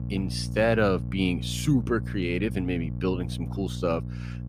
instead of being super creative and maybe building some cool stuff